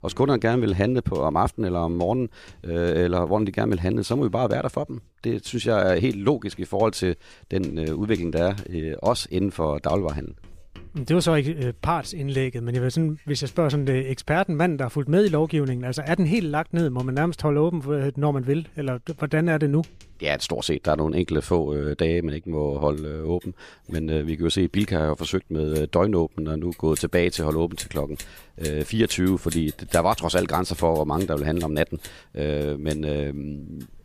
Og hvis kunderne gerne vil handle på, om aftenen eller om morgenen, uh, eller hvor de gerne vil handle, så må vi bare være der for dem. Det synes jeg er helt logisk i forhold til den uh, udvikling, der er uh, også inden for dagligvarerhandel. Det var så ikke partsindlægget, men jeg vil sådan, hvis jeg spørger sådan det eksperten, mand, der har fulgt med i lovgivningen, altså er den helt lagt ned? Må man nærmest holde åben, når man vil? Eller hvordan er det nu? Ja, det er stort set. Der er nogle enkelte få øh, dage, man ikke må holde øh, åben. Men øh, vi kan jo se, at Bilka har forsøgt med øh, døgnåben, og nu gået tilbage til at holde åben til klokken øh, 24, fordi der var trods alt grænser for, hvor mange der vil handle om natten. Øh, men